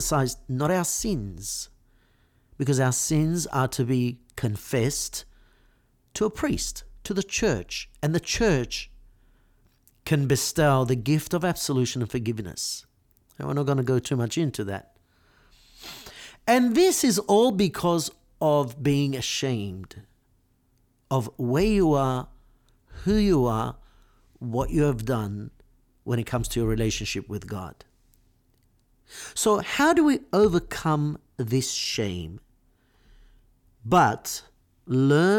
not our sins because our sins are to be confessed to a priest, to the church, and the church can bestow the gift of absolution and forgiveness. And we're not going to go too much into that. And this is all because of being ashamed of where you are, who you are, what you have done when it comes to your relationship with God. So, how do we overcome this shame but